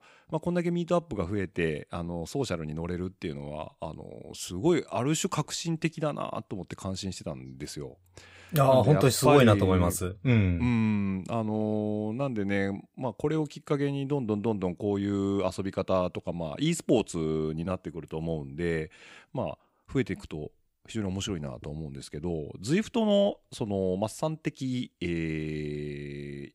、まあ、こんだけミートアップが増えて、あのー、ソーシャルに乗れるっていうのはあのー、すごいある種革新的だなと思って感心してたんですよ。あや本当にすごいなと思います、うんうん,あのー、なんでね、まあ、これをきっかけにどんどんどんどんこういう遊び方とか、まあ、e スポーツになってくると思うんで。まあ増えていくと非常に面白いなと思うんですけど ZWIFT のその末産的、えー